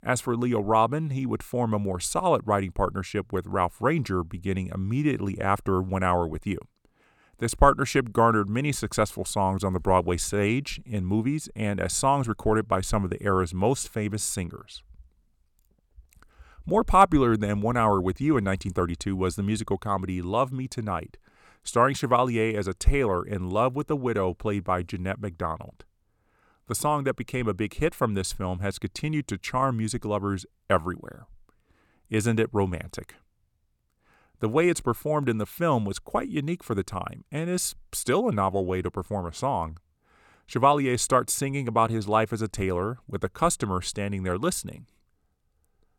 As for Leo Robin, he would form a more solid writing partnership with Ralph Ranger beginning immediately after One Hour with You. This partnership garnered many successful songs on the Broadway stage, in movies, and as songs recorded by some of the era's most famous singers. More popular than One Hour with You in 1932 was the musical comedy Love Me Tonight. Starring Chevalier as a tailor in love with a widow played by Jeanette MacDonald. The song that became a big hit from this film has continued to charm music lovers everywhere. Isn't it romantic? The way it's performed in the film was quite unique for the time and is still a novel way to perform a song. Chevalier starts singing about his life as a tailor with a customer standing there listening.